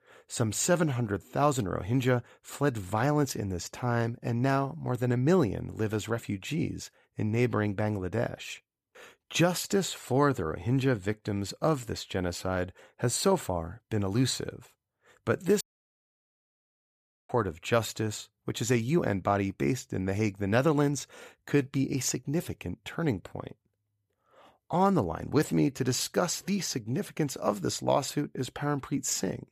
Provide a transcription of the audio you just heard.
Some 700,000 Rohingya fled violence in this time, and now more than a million live as refugees in neighboring Bangladesh. Justice for the Rohingya victims of this genocide has so far been elusive. But this Court of Justice, which is a UN body based in The Hague, the Netherlands, could be a significant turning point. On the line with me to discuss the significance of this lawsuit is Parampreet Singh.